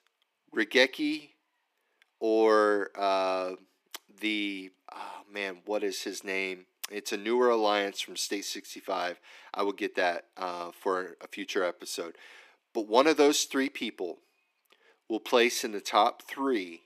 Regeki, or uh, the, oh, man, what is his name? It's a newer alliance from State 65. I will get that uh, for a future episode. But one of those three people will place in the top three